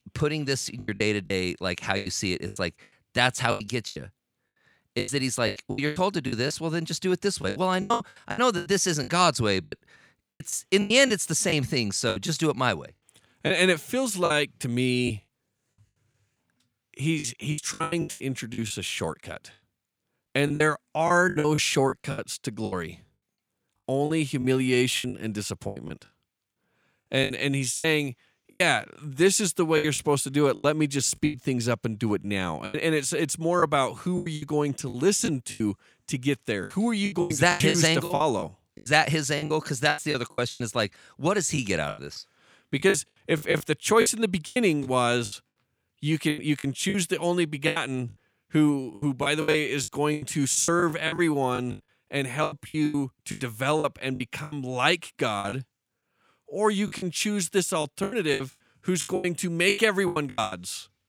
putting this in your day to day, like how you see it. It's like that's how he gets you is that he's like, well, you're told to do this. Well, then just do it this way. Well, I know, I know that this isn't God's way, but it's in the end, it's the same thing. So just do it my way. And it feels like to me, he's he's trying to introduce a shortcut, and there are no shortcuts to glory, only humiliation and disappointment. And and he's saying, yeah, this is the way you're supposed to do it. Let me just speed things up and do it now. And and it's it's more about who are you going to listen to to get there? Who are you going that to choose his angle? to follow? Is that his angle? Because that's the other question. Is like, what does he get out of this? Because if, if the choice in the beginning was you can, you can choose the only begotten, who, who, by the way, is going to serve everyone and help you to develop and become like God, or you can choose this alternative who's going to make everyone gods